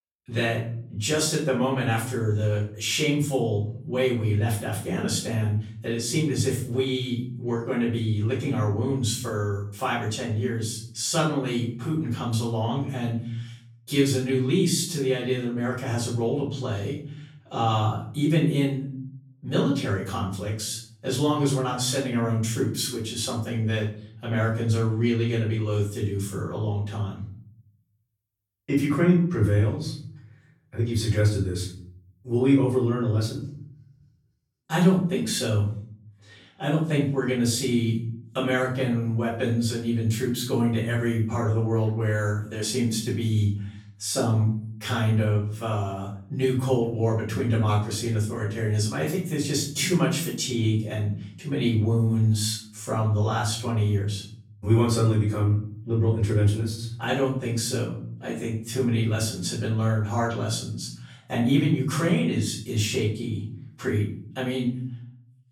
that just at the moment after the shameful Way we left Afghanistan, that it seemed as if we were going to be licking our wounds for five or 10 years. Suddenly, Putin comes along and gives a new lease to the idea that America has a role to play, uh, even in military conflicts, as long as we're not sending our own troops, which is something that Americans are really going to be loath to do for a long time. If Ukraine prevails, I think you've suggested this, will we overlearn a lesson? I don't think so. I don't think we're going to see American weapons and even troops going to every part of the world where there seems to be some kind of uh, new Cold War between democracy and authoritarianism. I think there's just too much fatigue and too many wounds from the last twenty years. We won't suddenly become liberal interventionists. I don't think so. I think too many lessons have been learned, hard lessons, and even Ukraine is is shaky, Preet. I mean